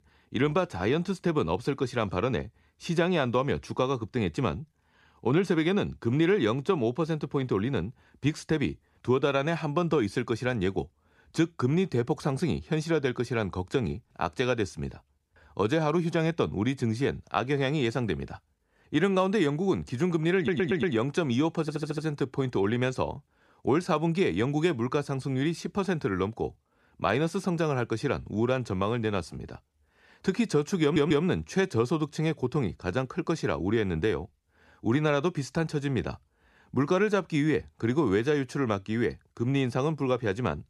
이른바 자이언트 스텝은 없을 것이란 발언에 시장이 안도하며 주가가 급등했지만 오늘 새벽에는 금리를 0.5%포인트 올리는 빅스텝이 두어 달 안에 한번더 있을 것이란 예고, 즉 금리 대폭 상승이 현실화될 것이란 걱정이 악재가 됐습니다. 어제 하루 휴장했던 우리 증시엔 악영향이 예상됩니다. 이름 가운데 영국은 기준 금리를 0.25%포인트 올리면서 올 4분기에 영국의 물가 상승률이 10%를 넘고 마이너스 성장을 할 것이란 우울한 전망을 내놨습니다. 특히 저축이 없는 최저소득층의 고통이 가장 클 것이라 우려했는데요. 우리나라도 비슷한 처지입니다. 물가를 잡기 위해 그리고 외자 유출을 막기 위해 금리 인상은 불가피하지만